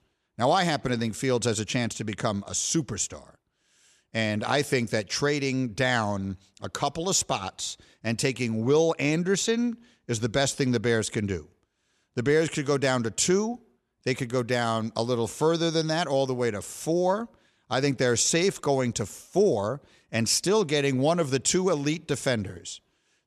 Now, I happen to think Fields has a chance to become a superstar. And I think that trading down a couple of spots and taking Will Anderson is the best thing the Bears can do. The Bears could go down to two, they could go down a little further than that, all the way to four. I think they're safe going to four and still getting one of the two elite defenders.